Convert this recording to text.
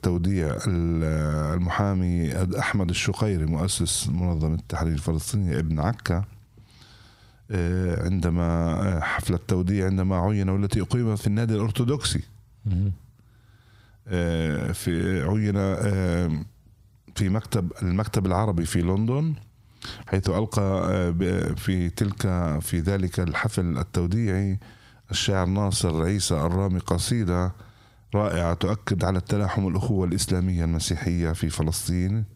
توديع المحامي احمد الشقيري مؤسس منظمه التحرير الفلسطينيه ابن عكا عندما حفله توديع عندما عين والتي اقيمت في النادي الارثوذكسي م- في عين في مكتب المكتب العربي في لندن حيث ألقى في تلك في ذلك الحفل التوديعي الشاعر ناصر عيسى الرامي قصيدة رائعة تؤكد على التلاحم الأخوة الإسلامية المسيحية في فلسطين